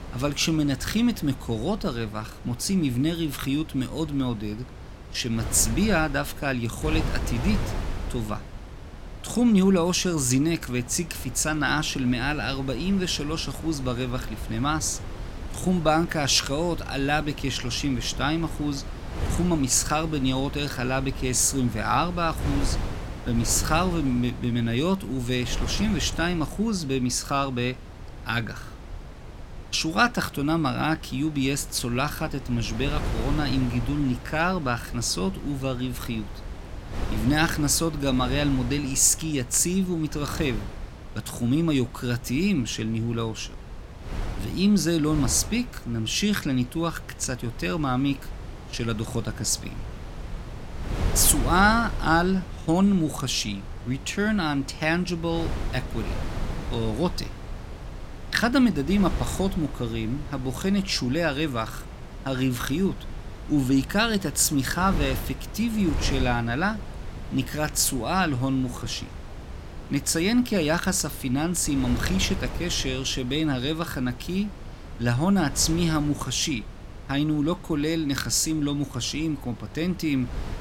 אבל כשמנתחים את מקורות הרווח מוצאים מבנה רווחיות מאוד מעודד שמצביע דווקא על יכולת עתידית טובה. תחום ניהול העושר זינק והציג קפיצה נאה של מעל 43% ברווח לפני מס תחום בנק ההשקעות עלה בכ-32%, תחום המסחר בניירות ערך עלה בכ-24%, במסחר במניות וב-32% במסחר באג"ח. השורה התחתונה מראה כי UBS צולחת את משבר הקורונה עם גידול ניכר בהכנסות וברווחיות. מבנה ההכנסות גם מראה על מודל עסקי יציב ומתרחב בתחומים היוקרתיים של ניהול העושר. ואם זה לא מספיק, נמשיך לניתוח קצת יותר מעמיק של הדוחות הכספיים. תשואה על הון מוחשי, Return on Tangible Equity, או רוטה. אחד המדדים הפחות מוכרים, הבוחן את שולי הרווח, הרווחיות, ובעיקר את הצמיחה והאפקטיביות של ההנהלה, נקרא תשואה על הון מוחשי. נציין כי היחס הפיננסי ממחיש את הקשר שבין הרווח הנקי להון העצמי המוחשי, היינו הוא לא כולל נכסים לא מוחשיים כמו פטנטים,